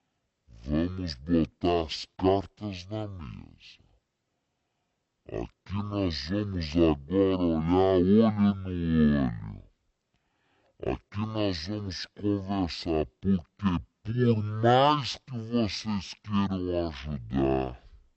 vamos botar as cartas na mesa. Aqui nós vamos agora olhar olho no olho. Aqui nós vamos conversar, porque por mais que vocês queiram ajudar,